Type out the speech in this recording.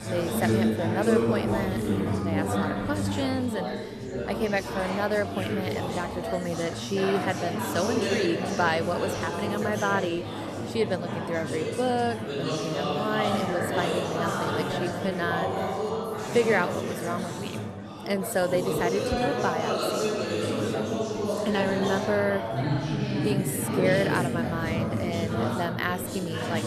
they set me up for another appointment you know they asked a lot of questions and I came back for another appointment and the doctor told me that she had been so intrigued by what was happening on my body. She had been looking through every book, been looking online and was finding nothing like she could not figure out what was wrong with me. And so they decided to do a biopsy. And I remember being scared out of my mind and them asking me